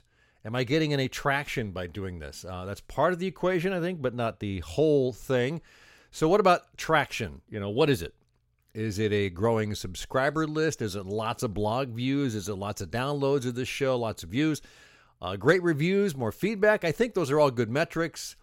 Am I getting any traction by doing this? Uh, that's part of the equation, I think, but not the whole thing. So, what about traction? You know, what is it? Is it a growing subscriber list? Is it lots of blog views? Is it lots of downloads of this show? Lots of views. Uh, great reviews, more feedback. I think those are all good metrics.